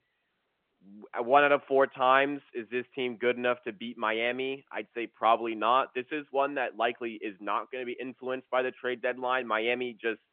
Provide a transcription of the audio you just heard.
One out of four times is this team good enough to beat Miami? I'd say probably not. This is one that likely is not gonna be influenced by the trade deadline. Miami just